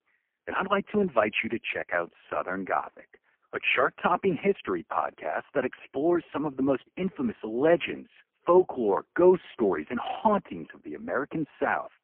then I'd like to invite you to check out Southern Gothic, a chart-topping history podcast that explores some of the most infamous legends, folklore, ghost stories, and hauntings of the American South.